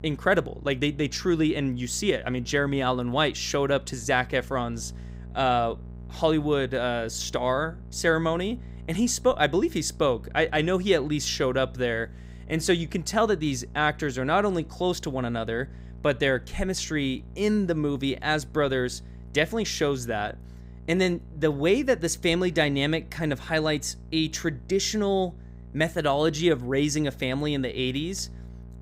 incredible. Like they they truly, and you see it. I mean, Jeremy Allen White showed up to Zach Efron's uh, Hollywood uh, star ceremony. And he spoke, I believe he spoke. I, I know he at least showed up there. And so you can tell that these actors are not only close to one another, but their chemistry in the movie as brothers definitely shows that. And then the way that this family dynamic kind of highlights a traditional methodology of raising a family in the 80s,